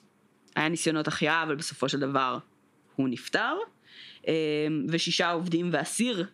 היה ניסיונות החייאה, אבל בסופו של דבר הוא נפטר, ושישה עובדים ואסיר